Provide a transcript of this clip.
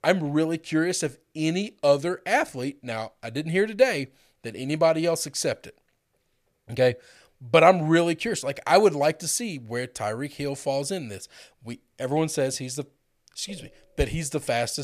I'm really curious if any other athlete now i didn't hear today that anybody else accepted okay but i'm really curious like i would like to see where tyreek hill falls in this we everyone says he's the excuse me that he's the